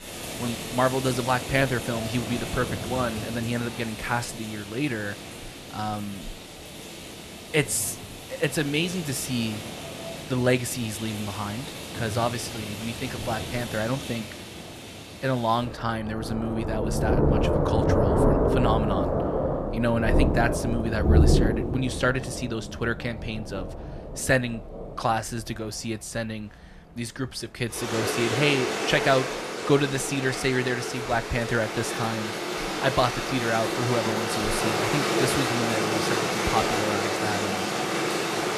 when Marvel does a Black Panther film, he would be the perfect one, and then he ended up getting casted a year later. Um, it's it's amazing to see the legacy he's leaving behind because obviously, when you think of Black Panther, I don't think in a long time there was a movie that was that much of a cultural phenomenon. You know, and I think that's the movie that really started. When you started to see those Twitter campaigns of sending classes to go see it, sending these groups of kids to go see it, hey, check out, go to the theater, say you're there to see Black Panther at this time. I bought the theater out for whoever wants to go see it. I think this was the movie that really started to popularize that and